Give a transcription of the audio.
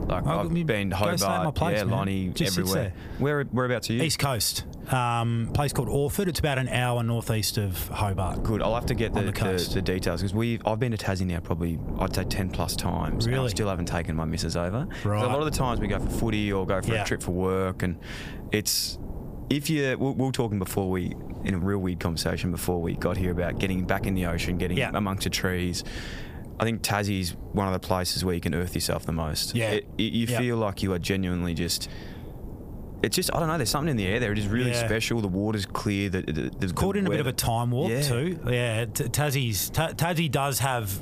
Like oh, I've been Hobart, my place, yeah, Lonnie, everywhere. We're are about to East Coast. Um, place called Orford. It's about an hour northeast of Hobart. Good. I'll have to get the, the, the, the details because we've, I've been to Tassie now probably I'd say 10 plus times really? and I still haven't taken my missus over. Right. So a lot of the times we go for footy or go for yeah. a trip for work and it's, if you're, we we'll, were we'll talking before we, in a real weird conversation before we got here about getting back in the ocean, getting yeah. amongst the trees. I think is one of the places where you can earth yourself the most. Yeah, it, it, You yeah. feel like you are genuinely just... It's just I don't know. There's something in the air there. It is really yeah. special. The water's clear. The, the, the, Caught the, in a bit the, of a time warp yeah. too. Yeah, t- tazzy t- Tassie does have